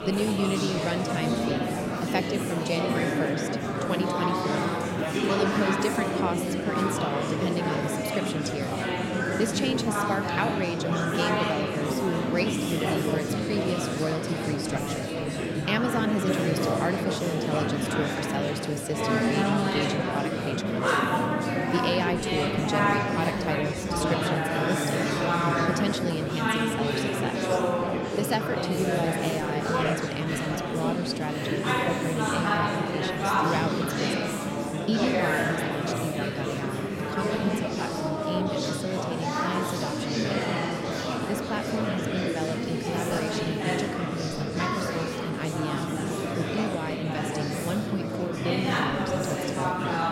the new unity runtime fee effective from january 1st 2024 will impose different costs per install depending on the subscription tier this change has sparked outrage among game developers who embraced Unity for its previous royalty free structure. Amazon has introduced an artificial intelligence tool for sellers to assist in creating engaging product page content. The AI tool can generate product titles, descriptions, and listings, potentially enhancing seller success. This effort to utilize AI aligns with Amazon's broader strategy of incorporating AI applications throughout its business. EDY has launched EY.AI, a comprehensive platform aimed at facilitating clients' adoption of AI. This platform has been developed in collaboration with major companies like Microsoft and IBM, with EY investing $1.4 billion into its development.